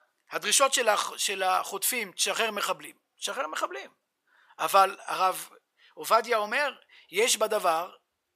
הדרישות של החוטפים תשחרר מחבלים, תשחרר מחבלים. אבל הרב עובדיה אומר, יש בדבר